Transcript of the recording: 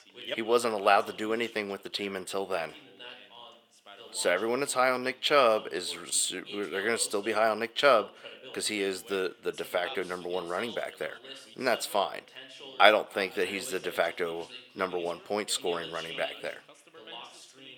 he wasn't allowed to do anything with the team until then so everyone that's high on Nick Chubb is they're gonna still be high on Nick Chubb because he is the the de facto number one running back there and that's fine I don't think that he's the de facto Number one point scoring running back there.